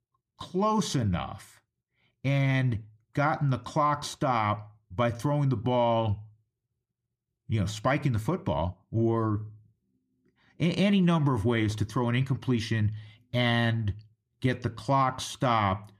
close enough and gotten the clock stop by throwing the ball. You know, spiking the football or any number of ways to throw an incompletion and get the clock stopped